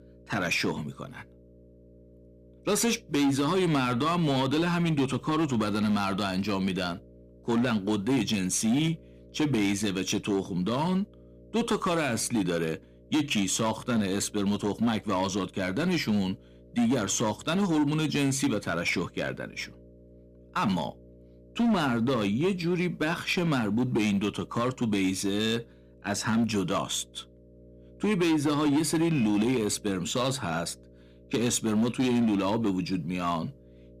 ترشوه میکنن. راستش بیزه های مردا هم معادل همین دوتا کار رو تو بدن مردا انجام میدن. کلن قده جنسی چه بیزه و چه تخمدان دو تا کار اصلی داره یکی ساختن اسپرم و تخمک و آزاد کردنشون دیگر ساختن هورمون جنسی و ترشح کردنشون اما تو مردا یه جوری بخش مربوط به این دوتا کار تو بیزه از هم جداست توی بیزه ها یه سری لوله اسپرم ساز هست که اسپرما توی این لوله ها به وجود میان